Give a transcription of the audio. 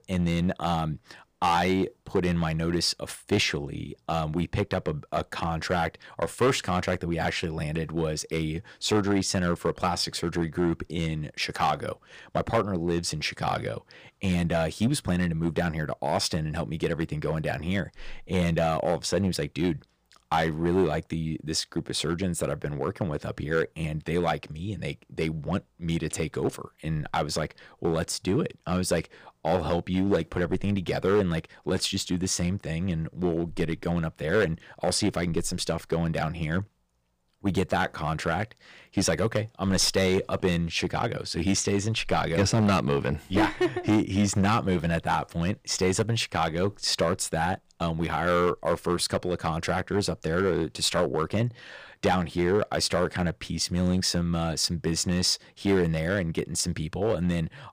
And then um, I put in my notice officially. Um, we picked up a, a contract. Our first contract that we actually landed was a surgery center for a plastic surgery group in Chicago. My partner lives in Chicago. And uh, he was planning to move down here to Austin and help me get everything going down here. And uh, all of a sudden, he was like, dude, I really like the this group of surgeons that I've been working with up here, and they like me and they, they want me to take over. And I was like, well, let's do it. I was like, I'll help you like put everything together and like, let's just do the same thing and we'll get it going up there and I'll see if I can get some stuff going down here. We get that contract. He's like, "Okay, I'm going to stay up in Chicago." So he stays in Chicago. Guess I'm not moving. Yeah, he he's not moving at that point. Stays up in Chicago. Starts that. Um, we hire our first couple of contractors up there to, to start working. Down here, I start kind of piecemealing some uh, some business here and there and getting some people. And then